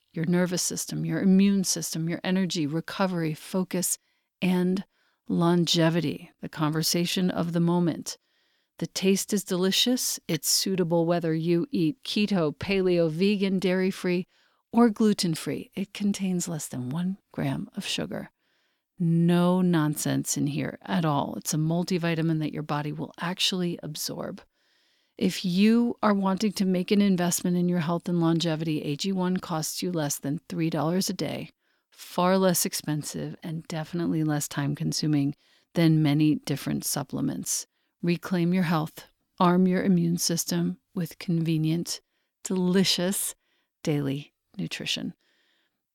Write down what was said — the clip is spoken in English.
your nervous system, your immune system, your energy, recovery, focus, and longevity. The conversation of the moment. The taste is delicious. It's suitable whether you eat keto, paleo, vegan, dairy free, or gluten free. It contains less than one gram of sugar. No nonsense in here at all. It's a multivitamin that your body will actually absorb. If you are wanting to make an investment in your health and longevity, AG1 costs you less than $3 a day, far less expensive and definitely less time consuming than many different supplements. Reclaim your health, arm your immune system with convenient, delicious daily nutrition.